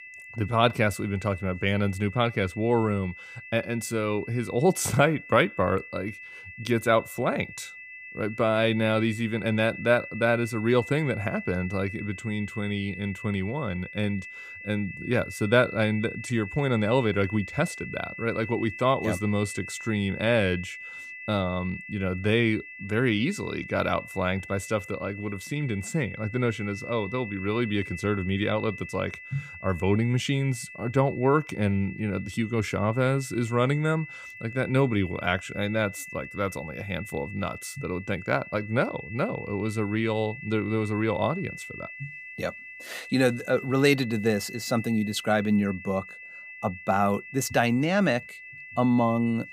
the podcast we've been talking about bannon's new podcast war room and, and so his old site breitbart like gets outflanked right by now these even and that that that is a real thing that happened like between 20 and 21 and and yeah so that and to your point on the elevator like we tested that right like what we thought yep. was the most extreme edge um, you know, they very easily got outflanked by stuff that like would have seemed insane. Like the notion is, oh, there will be really be a conservative media outlet that's like our voting machines are, don't work, and you know the Hugo Chavez is running them. Like that, nobody will actually, I and mean, that's like that's only a handful of nuts that would think that. Like no, no, it was a real there, there was a real audience for that. Yep. You know, uh, related to this is something you describe in your book about this dynamic among